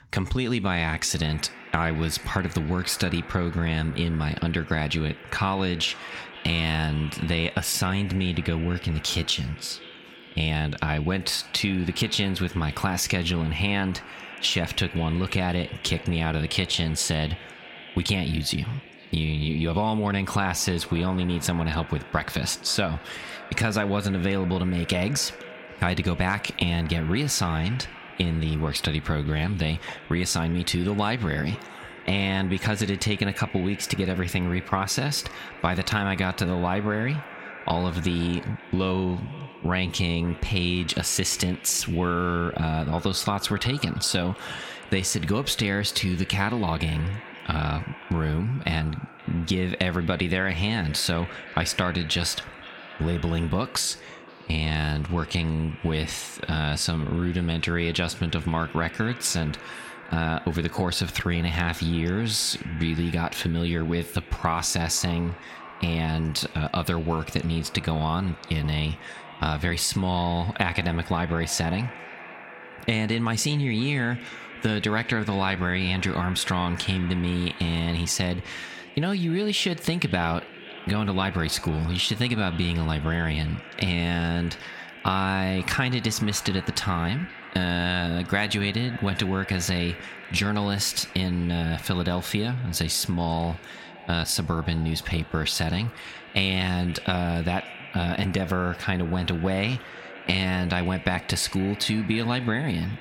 completely by accident. I was part of the work study program in my undergraduate college. And they assigned me to go work in the kitchens. And I went to the kitchens with my class schedule in hand. Chef took one look at it, kicked me out of the kitchen, said, We can't use you. You, you, you have all morning classes. We only need someone to help with breakfast. So, because I wasn't available to make eggs, I had to go back and get reassigned in the work study program. They reassigned me to the library. And because it had taken a couple weeks to get everything reprocessed, by the time I got to the library, all of the low-ranking page assistants were uh, all those slots were taken. So they said, "Go upstairs to the cataloging uh, room and give everybody there a hand." So I started just labeling books and working with uh, some rudimentary adjustment of mark records and. Uh, over the course of three and a half years, really got familiar with the processing and uh, other work that needs to go on in a uh, very small academic library setting. And in my senior year, the director of the library, Andrew Armstrong, came to me and he said, You know, you really should think about going to library school. You should think about being a librarian. And I kind of dismissed it at the time. I uh, graduated, went to work as a journalist in uh, Philadelphia as a small uh, suburban newspaper setting. And uh, that uh, endeavor kind of went away. And I went back to school to be a librarian.